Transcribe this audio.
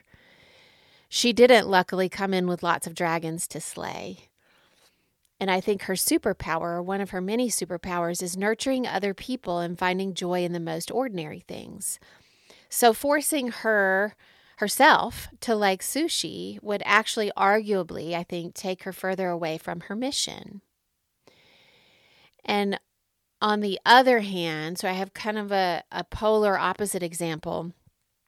She didn't luckily come in with lots of dragons to slay. And I think her superpower, one of her many superpowers is nurturing other people and finding joy in the most ordinary things. So forcing her herself to like sushi would actually arguably I think take her further away from her mission. And on the other hand, so I have kind of a a polar opposite example.